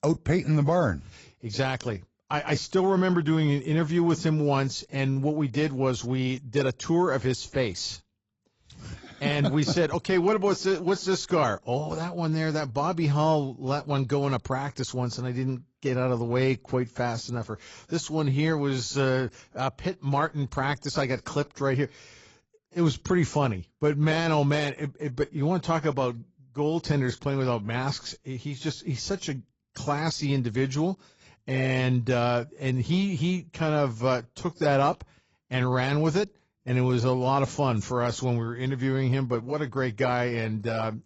Out in the barn. Exactly. I still remember doing an interview with him once, and what we did was we did a tour of his face, and we said, "Okay, what about this, what's this scar? Oh, that one there—that Bobby Hall let one go in a practice once, and I didn't get out of the way quite fast enough. Or this one here was uh, a Pit Martin practice—I got clipped right here. It was pretty funny, but man, oh man! It, it, but you want to talk about goaltenders playing without masks? He's just—he's such a classy individual." and uh, and he he kind of uh, took that up and ran with it. And it was a lot of fun for us when we were interviewing him. But what a great guy, and uh,